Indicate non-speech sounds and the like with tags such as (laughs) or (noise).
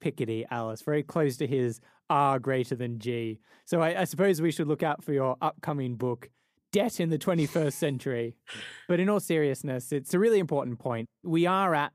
Alice, very close to his R greater than G. So I, I suppose we should look out for your upcoming book, Debt in the 21st Century. (laughs) but in all seriousness, it's a really important point. We are at